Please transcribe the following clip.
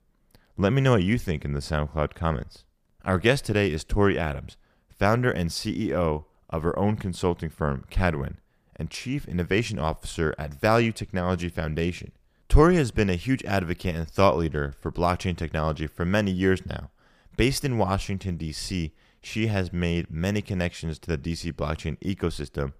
Let me know what you think in the SoundCloud comments. Our guest today is Tori Adams, founder and CEO of her own consulting firm Cadwin and Chief Innovation Officer at Value Technology Foundation. Tori has been a huge advocate and thought leader for blockchain technology for many years now. Based in Washington D.C., she has made many connections to the D.C. blockchain ecosystem,